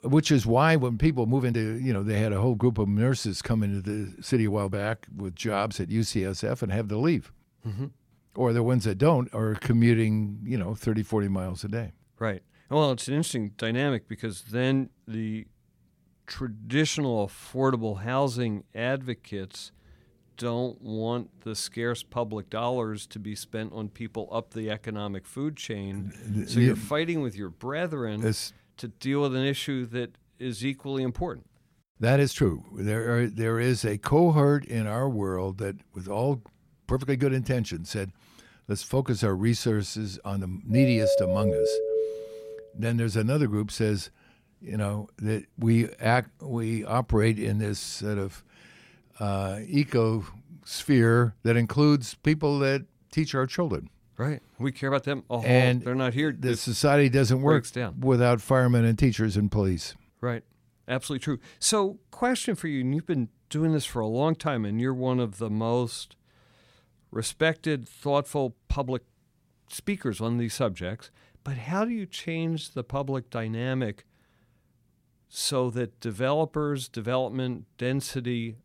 which is why when people move into, you know, they had a whole group of nurses come into the city a while back with jobs at UCSF and have to leave. Mm-hmm. Or the ones that don't are commuting, you know, 30, 40 miles a day. Right. Well, it's an interesting dynamic because then the traditional affordable housing advocates don't want the scarce public dollars to be spent on people up the economic food chain so the, the, you're fighting with your brethren this, to deal with an issue that is equally important that is true there are, there is a cohort in our world that with all perfectly good intentions said let's focus our resources on the neediest among us then there's another group says you know, that we act, we operate in this sort of uh, eco sphere that includes people that teach our children. right. We care about them all. And they're not here. The society doesn't work down. without firemen and teachers and police. Right. Absolutely true. So question for you, and you've been doing this for a long time, and you're one of the most respected, thoughtful public speakers on these subjects, but how do you change the public dynamic? So, that developers, development, density